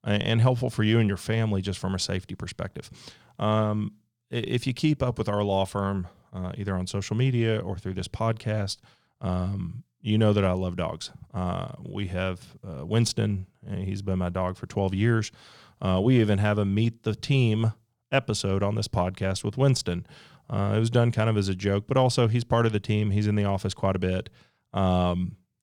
and helpful for you and your family just from a safety perspective um, if you keep up with our law firm uh, either on social media or through this podcast um, you know that I love dogs. Uh, we have uh, Winston, and he's been my dog for twelve years. Uh, we even have a meet the team episode on this podcast with Winston. Uh, it was done kind of as a joke, but also he's part of the team. He's in the office quite a bit. Um,